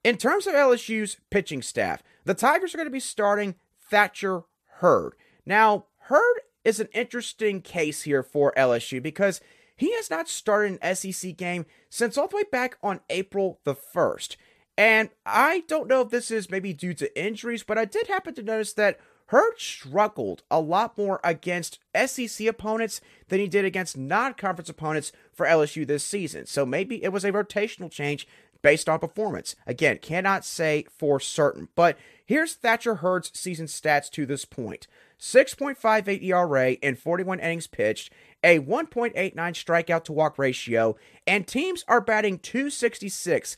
in terms of lsu's pitching staff the tigers are going to be starting thatcher hurd now hurd is an interesting case here for lsu because he has not started an SEC game since all the way back on April the first. And I don't know if this is maybe due to injuries, but I did happen to notice that Hurd struggled a lot more against SEC opponents than he did against non-conference opponents for LSU this season. So maybe it was a rotational change based on performance. Again, cannot say for certain. But here's Thatcher Hurd's season stats to this point: 6.58 ERA and 41 innings pitched. A 1.89 strikeout to walk ratio, and teams are batting 266